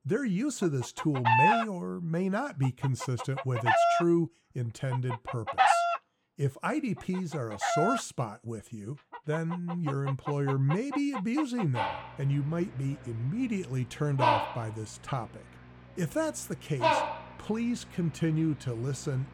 their use of this tool may or may not be consistent with its true intended purpose. If IDPs are a sore spot with you, then your employer may be abusing them and you might be immediately turned off by this topic. If that's the case, please continue to listen